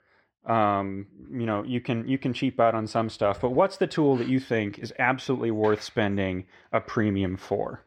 um, you know, you can you can cheap out on some stuff, but what's the tool that you think is absolutely worth spending a premium for?